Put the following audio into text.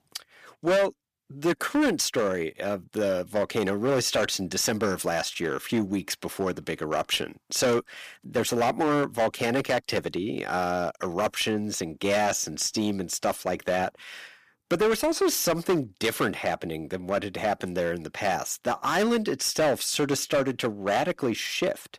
Well, the current story of the volcano really starts in December of last year, a few weeks before the big eruption. So, there's a lot more volcanic activity, uh, eruptions, and gas and steam and stuff like that. But there was also something different happening than what had happened there in the past. The island itself sort of started to radically shift,